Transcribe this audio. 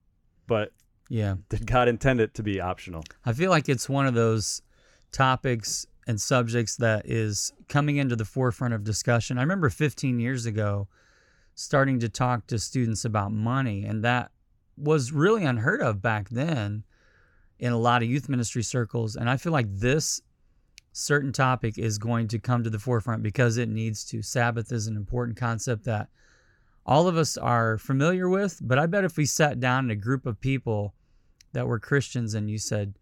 but yeah did god intend it to be optional i feel like it's one of those topics and subjects that is coming into the forefront of discussion i remember 15 years ago starting to talk to students about money and that was really unheard of back then in a lot of youth ministry circles and I feel like this certain topic is going to come to the forefront because it needs to sabbath is an important concept that all of us are familiar with but I bet if we sat down in a group of people that were Christians and you said